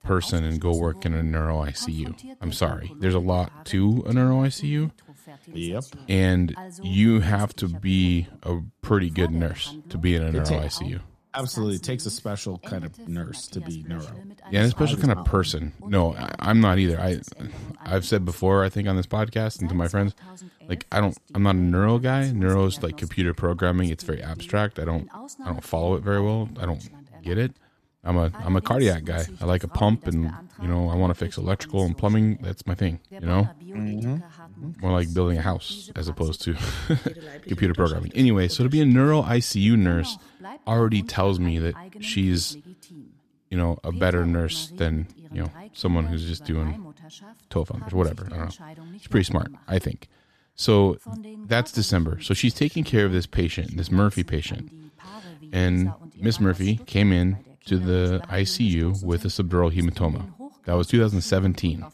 person and go work in a neuro icu I'm sorry. There's a lot to a neuro ICU. Yep, and you have to be a pretty good nurse to be in a it neuro take, ICU. Absolutely, It takes a special kind of nurse to be neuro. Yeah, and a special high kind, high kind high of high person. High. No, I, I'm not either. I, I've said before, I think on this podcast and to my friends, like I don't, I'm not a neuro guy. Neuros like computer programming. It's very abstract. I don't, I don't follow it very well. I don't get it. I'm a, I'm a cardiac guy. I like a pump and. You know, I want to fix electrical and plumbing. That's my thing, you know? Mm-hmm. Mm-hmm. More like building a house as opposed to computer programming. Anyway, so to be a neural ICU nurse already tells me that she's, you know, a better nurse than, you know, someone who's just doing toe fungus, whatever. I don't know. She's pretty smart, I think. So that's December. So she's taking care of this patient, this Murphy patient. And Miss Murphy came in to the ICU with a subdural hematoma. That was